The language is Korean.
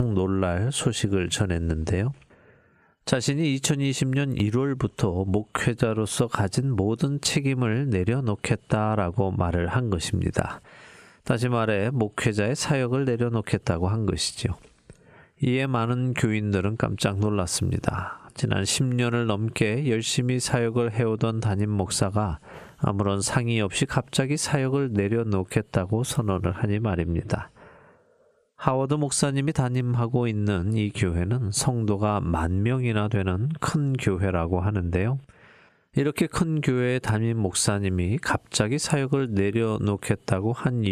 놀랄 소식을 전했는데요. 자신이 2020년 1월부터 목회자로서 가진 모든 책임을 내려놓겠다 라고 말을 한 것입니다. 다시 말해, 목회자의 사역을 내려놓겠다고 한 것이지요. 이에 많은 교인들은 깜짝 놀랐습니다. 지난 10년을 넘게 열심히 사역을 해오던 담임 목사가 아무런 상의 없이 갑자기 사역을 내려놓겠다고 선언을 하니 말입니다. 하워드 목사님이 담임하고 있는 이 교회는 성도가 만 명이나 되는 큰 교회라고 하는데요. 이렇게 큰 교회의 담임 목사님이 갑자기 사역을 내려놓겠다고 한